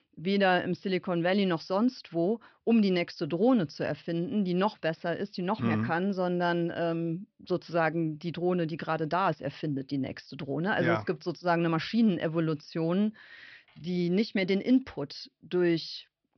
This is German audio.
weder im Silicon Valley noch sonst wo, um die nächste Drohne zu erfinden, die noch besser ist, die noch hm. mehr kann, sondern ähm, sozusagen die Drohne, die gerade da ist, erfindet die nächste Drohne. Also ja. es gibt sozusagen eine Maschinenevolution, die nicht mehr den Input durch